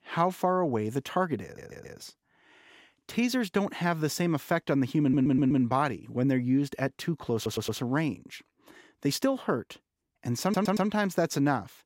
how far away the target is. Tasers don't have the same effect on the human body when they're used at too close a range. They still hurt, and sometimes that's enough,